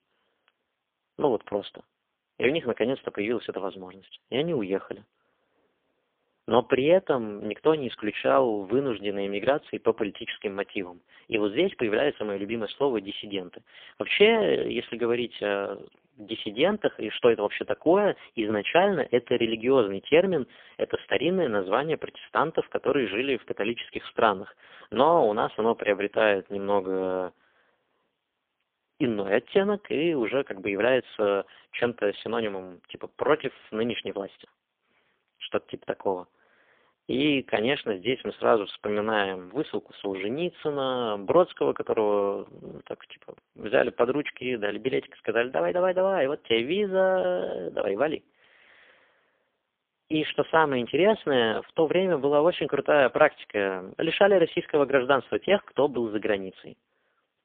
Ну вот просто. И у них наконец-то появилась эта возможность. И они уехали. Но при этом никто не исключал вынужденной иммиграции по политическим мотивам. И вот здесь появляется мое любимое слово ⁇ диссиденты ⁇ Вообще, если говорить о диссидентах и что это вообще такое, изначально это религиозный термин, это старинное название протестантов, которые жили в католических странах. Но у нас оно приобретает немного иной оттенок и уже как бы является чем-то синонимом типа против нынешней власти. Что-то типа такого. И, конечно, здесь мы сразу вспоминаем высылку Солженицына, Бродского, которого ну, так типа взяли под ручки, дали билетик, сказали, давай, давай, давай, вот тебе виза, давай, вали. И что самое интересное, в то время была очень крутая практика. Лишали российского гражданства тех, кто был за границей.